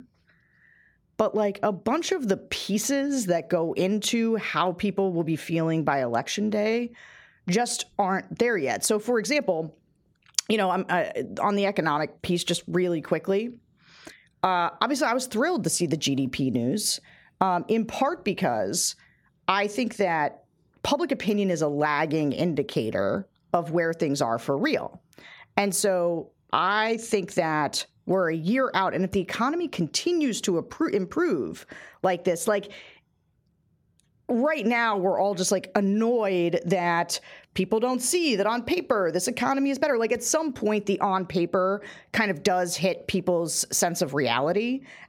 But like a bunch of the pieces that go into how people will be feeling by election day just aren't there yet. So, for example, you know, I'm, uh, on the economic piece, just really quickly, uh, obviously I was thrilled to see the GDP news um, in part because I think that public opinion is a lagging indicator of where things are for real. And so, I think that we're a year out and if the economy continues to improve like this, like right now we're all just like annoyed that people don't see that on paper this economy is better. Like at some point the on paper kind of does hit people's sense of reality